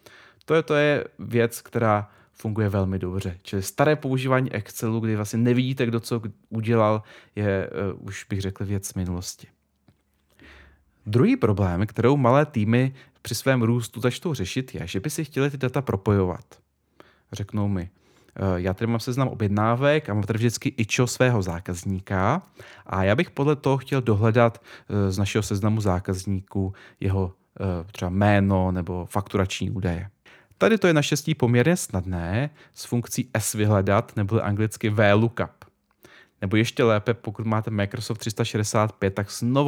To je, to je věc, která funguje velmi dobře. Čili staré používání Excelu, kdy vlastně nevidíte, kdo co udělal, je už bych řekl věc z minulosti. Druhý problém, kterou malé týmy při svém růstu začnou řešit, je, že by si chtěli ty data propojovat. Řeknou mi, já tady mám seznam objednávek a mám tady vždycky i čo svého zákazníka a já bych podle toho chtěl dohledat z našeho seznamu zákazníků jeho třeba jméno nebo fakturační údaje. Tady to je naštěstí poměrně snadné s funkcí S vyhledat nebo anglicky VLOOKUP nebo ještě lépe, pokud máte Microsoft 365, tak s